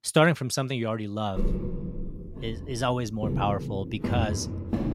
starting from something you already love is, is always more powerful because